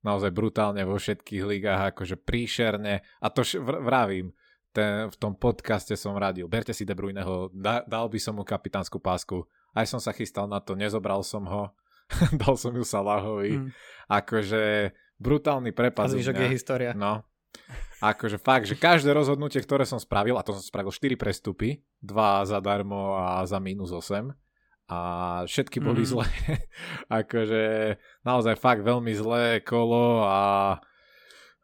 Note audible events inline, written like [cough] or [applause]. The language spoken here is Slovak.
naozaj brutálne vo všetkých ligách, akože príšerne a to vravím, v tom podcaste som radil, berte si De Bruyneho, da- dal by som mu kapitánsku pásku, aj som sa chystal na to, nezobral som ho. [laughs] dal som ju Salahovi. Mm. Akože brutálny prepaz. Zvyšok je história. No. Akože fakt, že každé rozhodnutie, ktoré som spravil, a to som spravil 4 prestupy, 2 za darmo a za minus 8, a všetky boli mm-hmm. zlé. akože naozaj fakt veľmi zlé kolo a